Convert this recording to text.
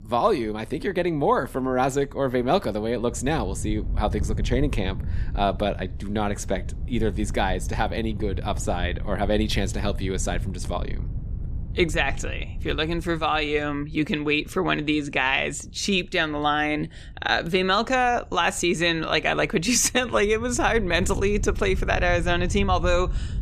volume, I think you're getting more from Mrazek or Vemelka. The way it looks now, we'll see how things look in training camp. Uh, but I do not expect either of these guys to have any good upside or have any chance to help you aside from just volume. Exactly. If you're looking for volume, you can wait for one of these guys cheap down the line. Uh, Vemelka last season, like, I like what you said, like, it was hard mentally to play for that Arizona team, although,